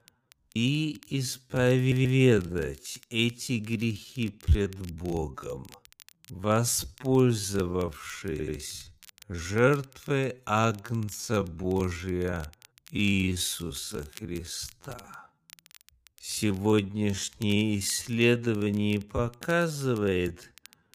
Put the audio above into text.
и исповедать эти грехи пред Богом воспользовавшись жертвой Агнца Божия Иисуса Христа. Сегодняшнее исследование показывает,